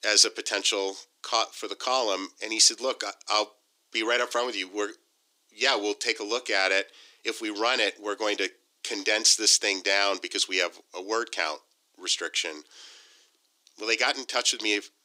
as a potential co- for the column and he said look i'll be right up front with you we yeah we'll take a look at it if we run it we're going to Condense this thing down because we have a word count restriction. Well, they got in touch with me,